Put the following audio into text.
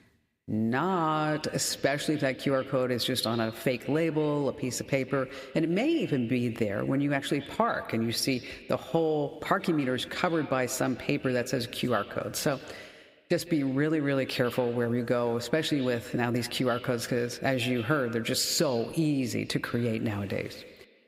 not especially if that qr code is just on a fake label a piece of paper and it may even be there when you actually park and you see the whole parking meter is covered by some paper that says qr code so just be really really careful where you go especially with now these qr codes because as you heard they're just so easy to create nowadays